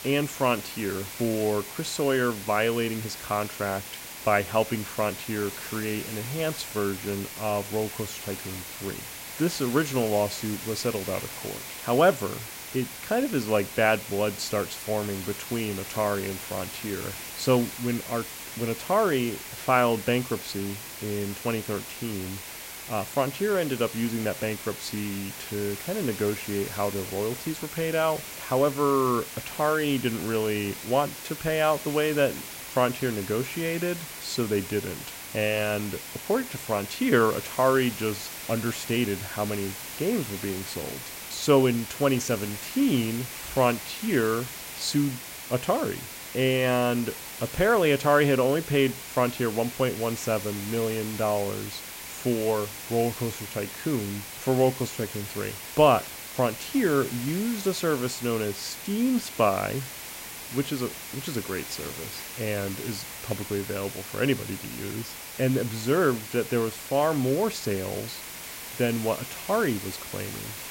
and Frontier for Chris Sawyer violating his contract by helping Frontier create an enhanced version of Roller Coaster Tycoon 3. This original lawsuit was settled out of court, however. It kind of is like bad blood starts forming between Atari and Frontier. So, when, our, when Atari filed bankruptcy in 2013, uh, Frontier ended up using that bankruptcy to kind of negotiate how their royalties were paid out. However, Atari didn't really want to pay out the way that Frontier negotiated, so they didn't. And according to Frontier, Atari just understated how many games were being sold. So in 2017, Frontier sued Atari, and apparently Atari had only paid Frontier 1.17 million dollars for Rollercoaster Tycoon for Rollercoaster Tycoon 3. But Frontier used a service known as Steam Spy, which is a which is a great service and is publicly available for anybody to use. And observed that there was far more sales than what Atari was claiming,